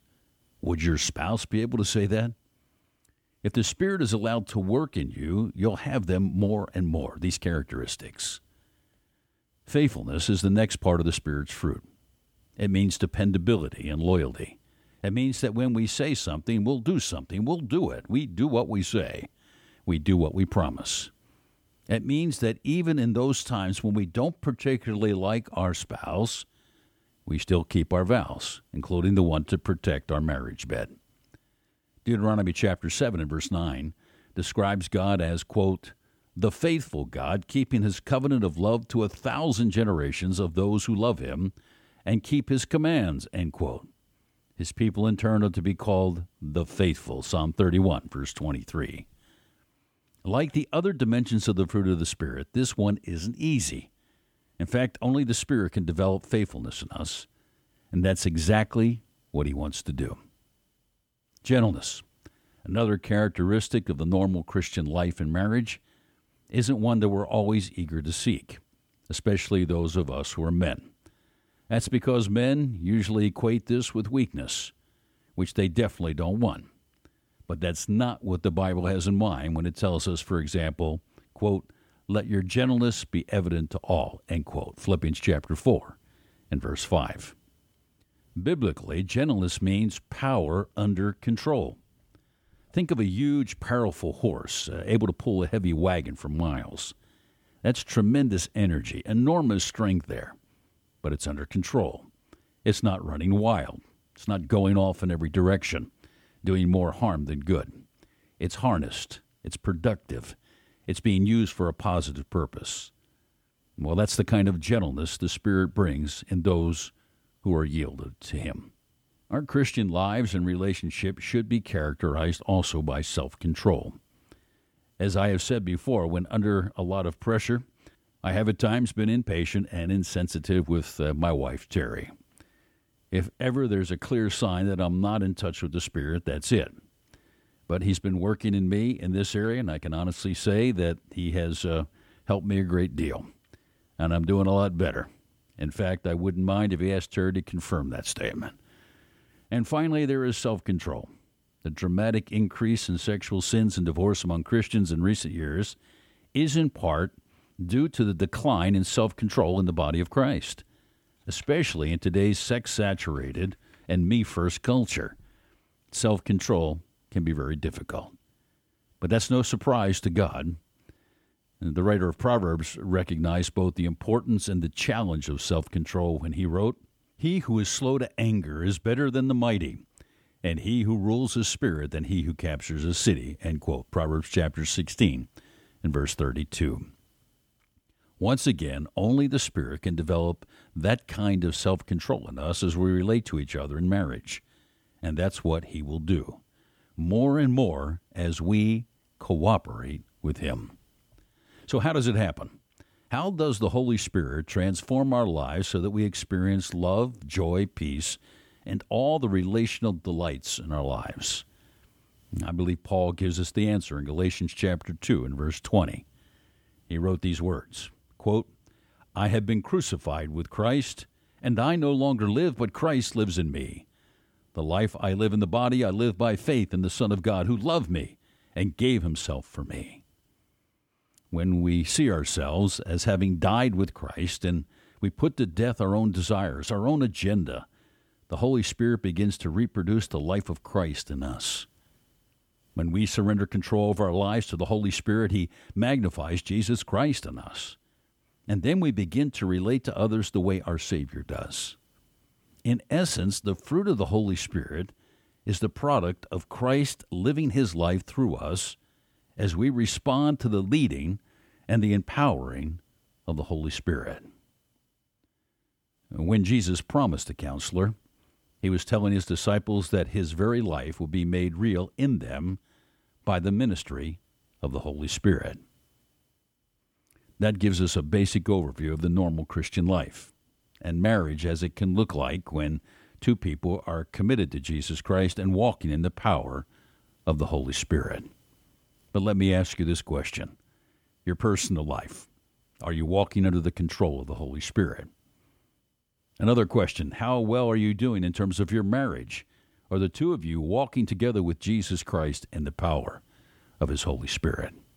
Would your spouse be able to say that? If the Spirit is allowed to work in you, you'll have them more and more, these characteristics. Faithfulness is the next part of the Spirit's fruit. It means dependability and loyalty. It means that when we say something, we'll do something. We'll do it. We do what we say. We do what we promise. It means that even in those times when we don't particularly like our spouse, we still keep our vows, including the one to protect our marriage bed. Deuteronomy chapter 7 and verse 9 describes God as, quote, the faithful god keeping his covenant of love to a thousand generations of those who love him and keep his commands end quote. his people in turn are to be called the faithful psalm thirty one verse twenty three. like the other dimensions of the fruit of the spirit this one isn't easy in fact only the spirit can develop faithfulness in us and that's exactly what he wants to do gentleness another characteristic of the normal christian life in marriage isn't one that we're always eager to seek especially those of us who are men that's because men usually equate this with weakness which they definitely don't want but that's not what the bible has in mind when it tells us for example quote let your gentleness be evident to all end quote philippians chapter 4 and verse 5 biblically gentleness means power under control Think of a huge, powerful horse uh, able to pull a heavy wagon for miles. That's tremendous energy, enormous strength there, but it's under control. It's not running wild. It's not going off in every direction, doing more harm than good. It's harnessed, it's productive, it's being used for a positive purpose. Well, that's the kind of gentleness the Spirit brings in those who are yielded to Him. Our Christian lives and relationships should be characterized also by self control. As I have said before, when under a lot of pressure, I have at times been impatient and insensitive with uh, my wife, Terry. If ever there's a clear sign that I'm not in touch with the Spirit, that's it. But he's been working in me in this area, and I can honestly say that he has uh, helped me a great deal. And I'm doing a lot better. In fact, I wouldn't mind if he asked Terry to confirm that statement. And finally, there is self control. The dramatic increase in sexual sins and divorce among Christians in recent years is in part due to the decline in self control in the body of Christ, especially in today's sex saturated and me first culture. Self control can be very difficult. But that's no surprise to God. And the writer of Proverbs recognized both the importance and the challenge of self control when he wrote, he who is slow to anger is better than the mighty, and he who rules his spirit than he who captures a city," and quote Proverbs chapter 16 and verse 32. "Once again, only the spirit can develop that kind of self-control in us as we relate to each other in marriage, and that's what he will do more and more as we cooperate with him. So how does it happen? How does the Holy Spirit transform our lives so that we experience love, joy, peace, and all the relational delights in our lives? I believe Paul gives us the answer in Galatians chapter 2 and verse 20. He wrote these words quote, I have been crucified with Christ, and I no longer live, but Christ lives in me. The life I live in the body, I live by faith in the Son of God, who loved me and gave himself for me. When we see ourselves as having died with Christ and we put to death our own desires, our own agenda, the Holy Spirit begins to reproduce the life of Christ in us. When we surrender control of our lives to the Holy Spirit, He magnifies Jesus Christ in us. And then we begin to relate to others the way our Savior does. In essence, the fruit of the Holy Spirit is the product of Christ living His life through us as we respond to the leading. And the empowering of the Holy Spirit. When Jesus promised the counselor, he was telling his disciples that his very life would be made real in them by the ministry of the Holy Spirit. That gives us a basic overview of the normal Christian life and marriage as it can look like when two people are committed to Jesus Christ and walking in the power of the Holy Spirit. But let me ask you this question. Your personal life—Are you walking under the control of the Holy Spirit? Another question: How well are you doing in terms of your marriage? Are the two of you walking together with Jesus Christ in the power of His Holy Spirit?